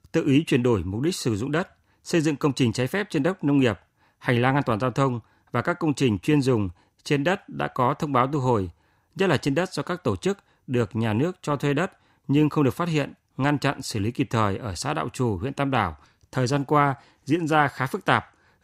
tự ý chuyển đổi mục đích sử dụng đất, xây dựng công trình trái phép trên đất nông nghiệp, hành lang an toàn giao thông và các công trình chuyên dùng trên đất đã có thông báo thu hồi, nhất là trên đất do các tổ chức được nhà nước cho thuê đất nhưng không được phát hiện, ngăn chặn xử lý kịp thời ở xã Đạo Trù, huyện Tam Đảo. Thời gian qua diễn ra khá phức tạp,